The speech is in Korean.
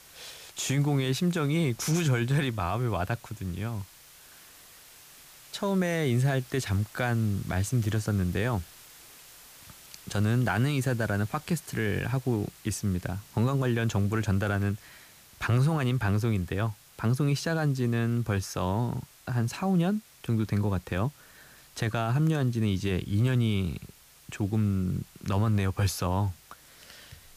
주인공의 심정이 구절절히 구 마음에 와닿거든요. 처음에 인사할 때 잠깐 말씀드렸었는데요. 저는 나는 이사다라는 팟캐스트를 하고 있습니다. 건강 관련 정보를 전달하는 방송 아닌 방송인데요. 방송이 시작한 지는 벌써 한 4, 5년 정도 된것 같아요. 제가 합류한 지는 이제 2년이 조금 넘었네요, 벌써.